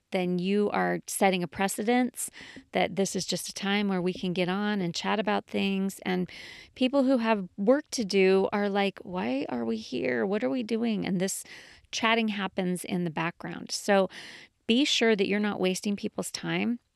then you are setting a precedence that this is just a time where we can get on and chat about things. And people who have work to do are like, why are we here? What are we doing? And this chatting happens in the background. So be sure that you're not wasting people's time.